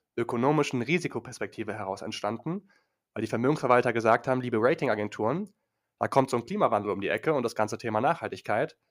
ökonomischen Risikoperspektive heraus entstanden weil die Vermögensverwalter gesagt haben, liebe Ratingagenturen, da kommt so ein Klimawandel um die Ecke und das ganze Thema Nachhaltigkeit,